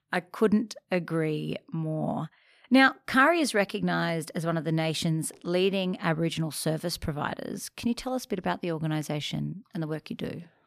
I couldn't agree more now, kari is recognised as one of the nation's leading aboriginal service providers. can you tell us a bit about the organisation and the work you do?